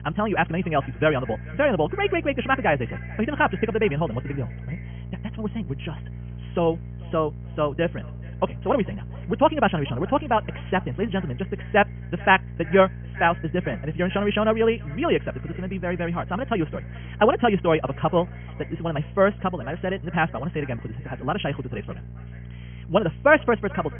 i'm telling you ask him anything else he's very on the ball very on the ball great great great, great the shemaka guy, as they say but he didn't chop just pick up the baby and hold him what's the big deal right that, that's what we're saying we're just so so so different. Okay, so what are we saying now? We're talking about Shana Rishona. We're talking about acceptance. Ladies and gentlemen, just accept the fact that your spouse is different. And if you're in Shana Rishona, really, really accept it because it's gonna be very, very hard. So I'm gonna tell you a story. I want to tell you a story of a couple that this is one of my first couples. I might have said it in the past, but I want to say it again because it has a lot of shaykh with today's program. One of the first, first, first couples